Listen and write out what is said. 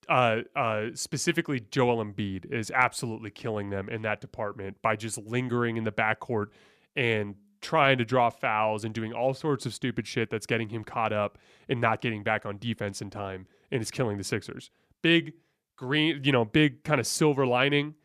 uh, specifically, Joel Embiid is absolutely killing them in that department by just lingering in the backcourt and trying to draw fouls and doing all sorts of stupid shit that's getting him caught up and not getting back on defense in time and is killing the Sixers. Big green, you know, big kind of silver lining.